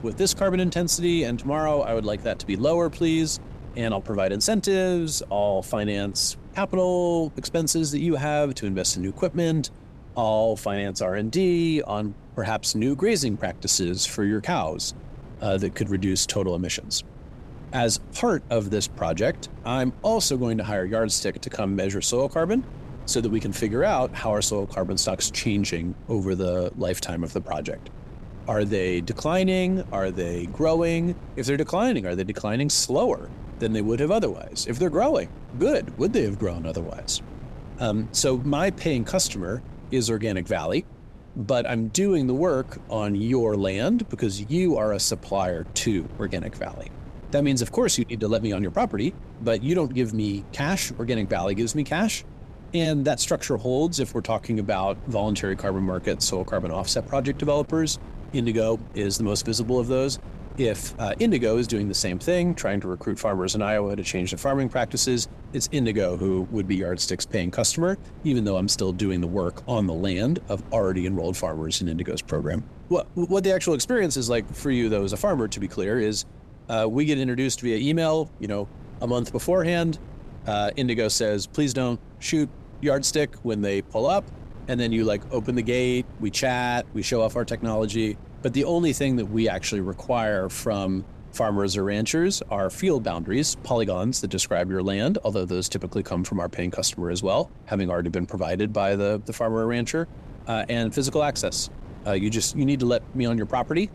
with this carbon intensity and tomorrow I would like that to be lower, please. And I'll provide incentives, I'll finance capital expenses that you have to invest in new equipment, I'll finance R&D on perhaps new grazing practices for your cows. Uh, that could reduce total emissions as part of this project i'm also going to hire yardstick to come measure soil carbon so that we can figure out how our soil carbon stocks changing over the lifetime of the project are they declining are they growing if they're declining are they declining slower than they would have otherwise if they're growing good would they have grown otherwise um, so my paying customer is organic valley but I'm doing the work on your land because you are a supplier to Organic Valley. That means, of course, you need to let me on your property, but you don't give me cash. Organic Valley gives me cash. And that structure holds if we're talking about voluntary carbon markets, soil carbon offset project developers. Indigo is the most visible of those if uh, indigo is doing the same thing trying to recruit farmers in iowa to change their farming practices it's indigo who would be yardstick's paying customer even though i'm still doing the work on the land of already enrolled farmers in indigo's program what, what the actual experience is like for you though as a farmer to be clear is uh, we get introduced via email you know a month beforehand uh, indigo says please don't shoot yardstick when they pull up and then you like open the gate we chat we show off our technology but the only thing that we actually require from farmers or ranchers are field boundaries polygons that describe your land although those typically come from our paying customer as well having already been provided by the the farmer or rancher uh, and physical access uh, you just you need to let me on your property